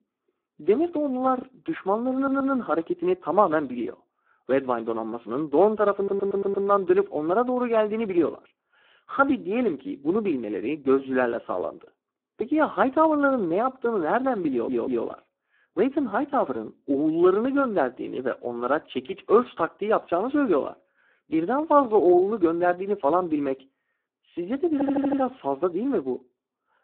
Demir doğumlular düşmanlarının hareketini tamamen biliyor. Redwyne donanmasının Dorn tarafından dönüp onlara doğru geldiğini biliyorlar. Hadi diyelim ki bunu bilmeleri gözcülerle sağlandı. Peki High Tower'ların ne yaptığını nereden biliyorlar? Layton Hightower'ın oğullarını gönderdiğini ve onlara çekiç örs taktiği yapacağını söylüyorlar. Birden fazla oğlunu gönderdiğini falan bilmek size de biraz fazla değil mi bu?